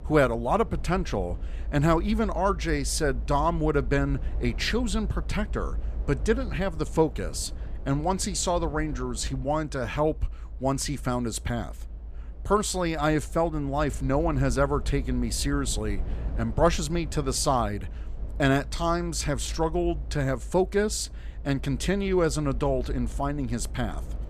who had a lot of potential, and how even RJ said Dom would have been a chosen protector, but didn't have the focus, and once he saw the Rangers, he wanted to help once he found his path. Personally, I have felt in life no one has ever taken me seriously and brushes me to the side, and at times have struggled to have focus and continue as an adult in finding his path